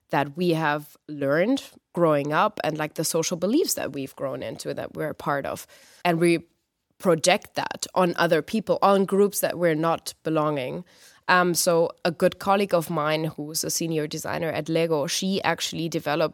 that we have learned growing up and like the social beliefs that we've grown into that we're a part of and we project that on other people on groups that we're not belonging um, so a good colleague of mine who's a senior designer at lego she actually